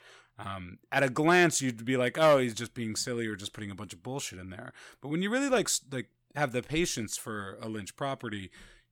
Um, at a glance, you'd be like, "Oh, he's just being silly or just putting a bunch of bullshit in there." But when you really like like have the patience for a Lynch property